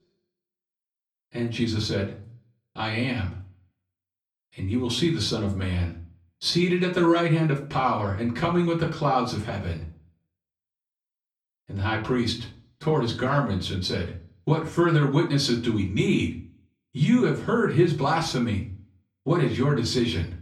And Jesus said, I am. And you will see the Son of Man, seated at the right hand of power, and coming with the clouds of heaven. And the high priest, tore his garments and said what further witnesses do we need you have heard his blasphemy what is your decision